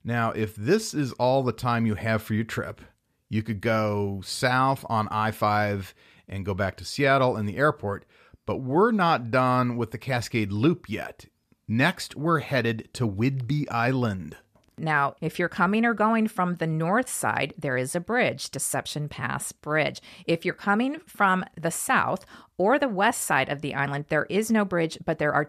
now if this is all the time you have for your trip you could go south on I 5 and go back to Seattle and the airport, but we're not done with the Cascade Loop yet. Next, we're headed to Whidbey Island. Now, if you're coming or going from the north side, there is a bridge, Deception Pass Bridge. If you're coming from the south or the west side of the island, there is no bridge, but there